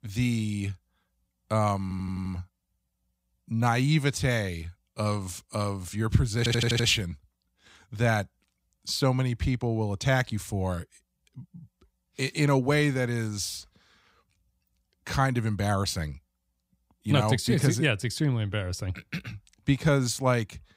the um, naivete of of your position that so many people will attack you for in a way that is kind of embarrassing. You no, know? It's ex- because, it's, Yeah, it's extremely embarrassing because, like,